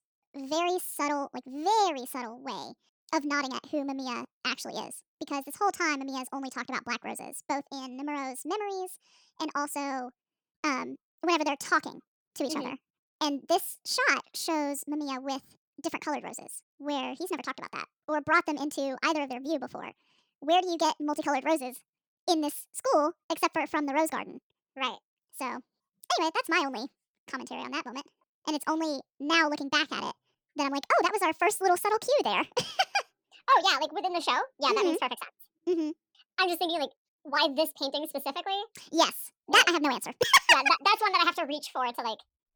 very subtle, like very subtle way, of nodding at who Mamiya actually is? Because this whole time, has only talked about black roses, both in numero's memories and also, um, whenever they're talking to each mm-hmm. other. And this shot shows Mamiya with different colored roses. Where he's never talked about that or brought them into either of their view before. Where do you get multicolored roses in this school, except for from the rose garden? Right. So, anyway, that's my only commentary on that moment. And it's only now looking back at it that I'm like, oh, that was our first little subtle cue there. oh, yeah. Like within the show. Yeah, mm-hmm. that makes perfect sense. Mm-hmm. I'm just thinking, like, why this painting specifically? Yes, that it, I have no answer. yeah, that that's one that I have to reach for to like